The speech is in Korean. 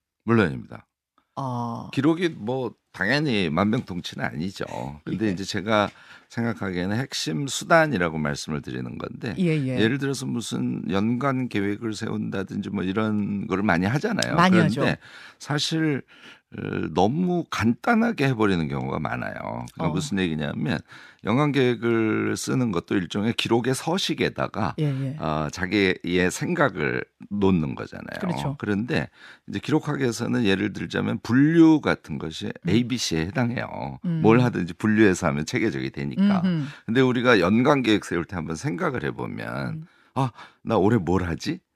물론입니다. 어... 기록이 뭐... 당연히 만병통치는 아니죠. 근데 이게. 이제 제가 생각하기에는 핵심 수단이라고 말씀을 드리는 건데 예예. 예를 들어서 무슨 연간 계획을 세운다든지 뭐 이런 거를 많이 하잖아요. 많이 그런데 하죠. 사실 너무 간단하게 해버리는 경우가 많아요. 그 그러니까 어. 무슨 얘기냐면 연간 계획을 쓰는 것도 일종의 기록의 서식에다가 예, 예. 어, 자기의 생각을 놓는 거잖아요. 그렇죠. 그런데 이제 기록학에서는 예를 들자면 분류 같은 것이 음. A, B, C에 해당해요. 음. 뭘 하든지 분류해서 하면 체계적이 되니까. 음흠. 근데 우리가 연간 계획 세울 때 한번 생각을 해보면 음. 아나 올해 뭘 하지?